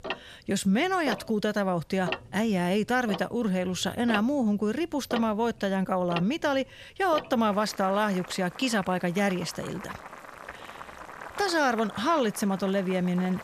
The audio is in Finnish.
Jos meno jatkuu tätä vauhtia, äijää ei tarvita urheilussa enää muuhun kuin ripustamaan voittajan kaulaan mitali ja ottamaan vastaan lahjuksia kisapaikan järjestäjiltä. Tasa-arvon hallitsematon leviäminen